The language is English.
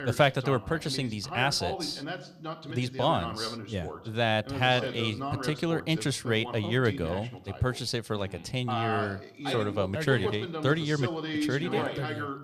the fact that they were purchasing these assets, these bonds Yeah, that had a particular interest rate a year ago. They purchased it for like a 10-year sort of a maturity 30 year. date. 30-year ma- maturity date? 30-year. Yeah,